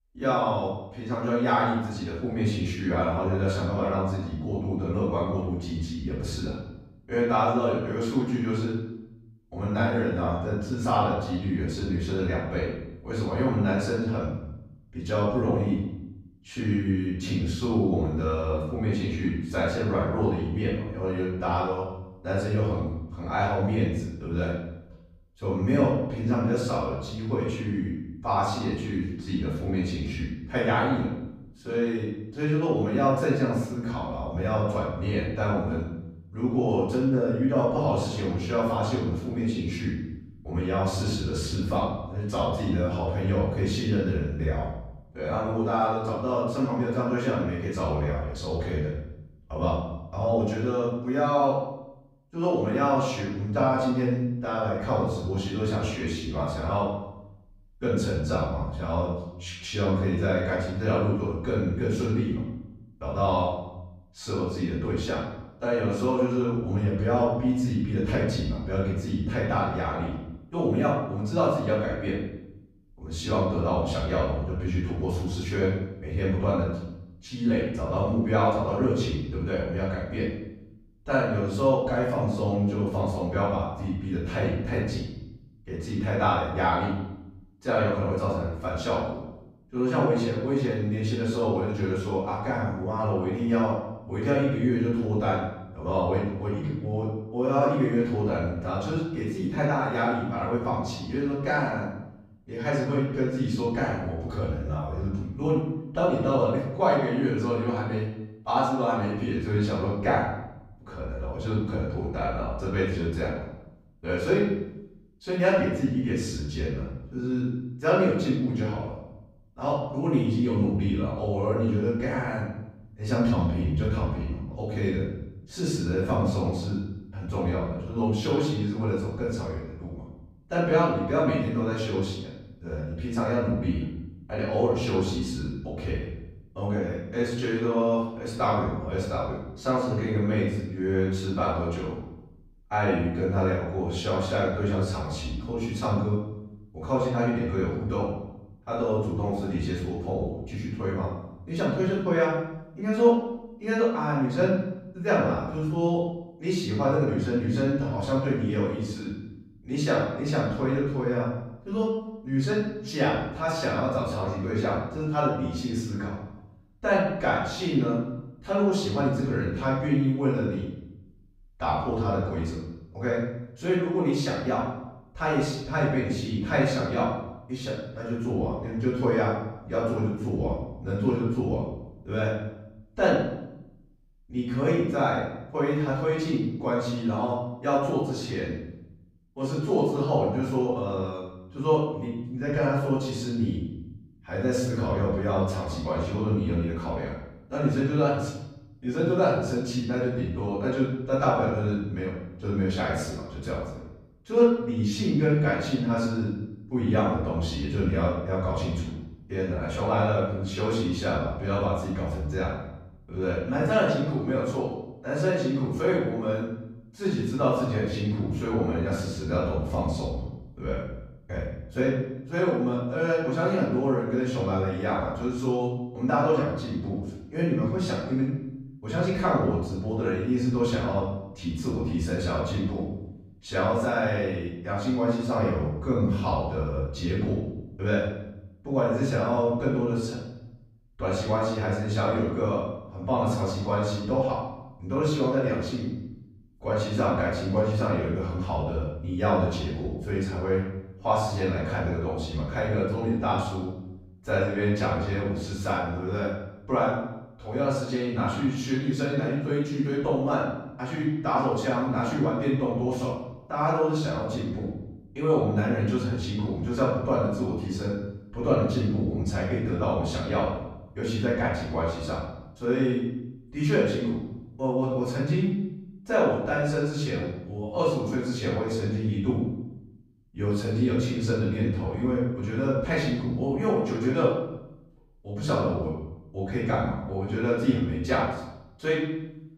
要平常就要压抑自己的负面情绪啊，然后就是要想办法让自己过度的乐观、过度积极，也不是啊。因为大家知道有有个数据，就是我们男人呢、啊、的自杀的几率也是女生的两倍。为什么？因为我们男生很比较不容易去倾诉我们的负面情绪，展现软弱的一面嘛。因为又大家都男生又很很爱好面子，对不对？所以我们没有平常比较少有机会去。发泄去自己的负面情绪太压抑了，所以所以就说我们要正向思考啦，我们要转念。但我们如果真的遇到不好的事情，我们需要发泄我们的负面情绪，我们也要适时的释放。我去找自己的好朋友，可以信任的人聊。对，那如果大家都找不到身旁没有这样对象，你们也可以找我聊，也是 OK 的，好不好？然后我觉得不要，就是我们要学，我们大家今天大家来看我直播，其实都想学习嘛，想要。更成长嘛，想要希望可以在感情这条路走得更更顺利嘛，找到适合自己的对象。但有的时候就是我们也不要逼自己逼得太紧了、啊，不要给自己太大的压力。就我们要我们知道自己要改变，我们希望得到我们想要的，我们就必须突破舒适圈，每天不断的积累，找到目标，找到热情，对不对？我们要改变，但有的时候该放松就放松，不要把自己逼得太太紧，给自己太大的压力。这样有可能会造成反效果，就是说像我以前，我以前年轻的时候，我就觉得说啊，干我妈的，我一定要，我一定要一个月就脱单，有不有？我我一个我我要一个月脱单，然后就是给自己太大的压力，反而会放弃。就是说干，你开始会跟自己说干，我不可能了。我就是不，如果你当你到了那个快一个月的时候，你就还没八字都还没撇，就是想说干不可能了，我就是不可能脱单了，这辈子就这样了。对，所以所以你要给自己一点时间了。就是只要你有进步就好了。然后，如果你已经有努力了，偶尔你觉得干，你想躺平就躺平嘛，OK 的。适时的放松是很重要的，就是我们休息是为了走更长远的路嘛。但不要你不要每天都在休息啊，对你平常要努力啊，那你偶尔休息是 OK 的。OK，S J 说 S W 哦、oh、S W，上次跟一个妹子约吃饭喝酒，碍于跟他聊过，希望下个对象是长期，后续唱歌。我靠近他去点歌有互动，他都主动肢体接触碰我，继续推吗？你想推就推啊。应该说，应该说啊，女生是这样啦，就是说你喜欢这个女生，女生好像对你也有意思，你想你想推就推啊。就是说，女生讲她想要找长期对象，这是她的理性思考，但感性呢，她如果喜欢你这个人，她愿意为了你打破她的规则的。OK，所以如果你想要。他也喜，他也被你吸引，他也想要。你想那就做啊，你们就推啊，要做就做啊，能做就做啊，对不对？但你可以在推他推进关系，然后要做之前，或是做之后，你就说呃，就说你你在跟他说，其实你还在思考要不要长期关系，或者你有你的考量。那女生就算很女生就算很生气，那就顶多那就那大不了就是没有，就是没有下一次嘛，就这样子。就说理性跟感性它是不一样的东西，也就是你要你要搞清楚。天哪，熊来了，休息一下吧，不要把自己搞成这样，对不对？男生很辛苦，没有错，男生很辛苦，所以我们自己知道自己很辛苦，所以我们要适时的要懂得放松嘛，对不对？OK，所以所以我们呃，我相信很多人跟熊来了一样啊，就是说我们大家都想进步，因为你们会想你们，我相信看我直播的人一定是都想要提自我提升，想要进步。想要在两性关系上有更好的结果，对不对？不管你是想要更多的长短期关系，还是你想要有一个很棒的长期关系都好，你都是希望在两性关系上、感情关系上有一个很好的你要的结果，所以你才会花时间来看这个东西嘛？看一个中年大叔在这边讲一些五四三对不对？不然同样的时间你拿去学女生，你拿去追剧、追动漫，拿去打手枪，拿去玩电动，多爽！大家都是想要进步，因为我们男人就是很辛苦，我们就是要不断的自我提升，不断的进步，我们才可以得到我们想要的，尤其在感情关系上，所以的确很辛苦。我我我曾经在我单身之前，我二十五岁之前，我也曾经一度有曾经有轻生的念头，因为我觉得太辛苦。我因为我就觉得我不晓得我我可以干嘛，我觉得自己很没价值。所以